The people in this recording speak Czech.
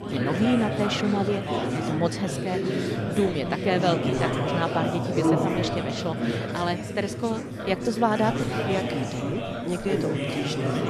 je nový na té šumavě a je to moc hezké. Dům je také velký, tak možná pár dětí by se tam ještě vešlo. Ale Teresko, jak to zvládáte? Jak kdy? Někdy je to obtížné.